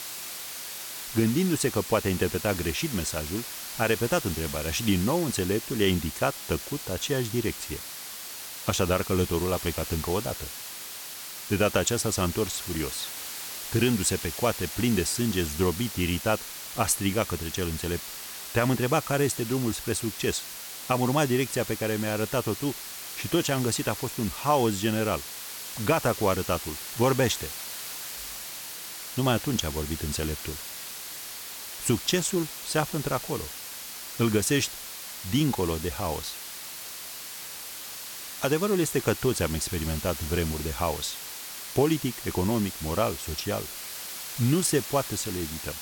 Gândindu-se că poate interpreta greșit mesajul, a repetat întrebarea și din nou înțeleptul i-a indicat tăcut aceeași direcție. Așadar călătorul a plecat încă o dată. De data aceasta s-a întors furios, Trându-se pe coate, plin de sânge, zdrobit, iritat, a strigat către cel înțelept Te-am întrebat care este drumul spre succes Am urmat direcția pe care mi-ai arătat-o tu Și tot ce am găsit a fost un haos general Gata cu arătatul, vorbește! Numai atunci a vorbit înțeleptul Succesul se află într-acolo Îl găsești dincolo de haos Adevărul este că toți am experimentat vremuri de haos Politic, economic, moral, social, nu se poate să le evităm.